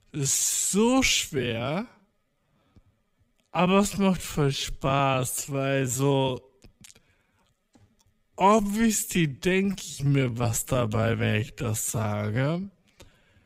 Das ist so schwer. Aber es macht voll Spaß, weil so, obviously denke ich mir was dabei, wenn ich das sage.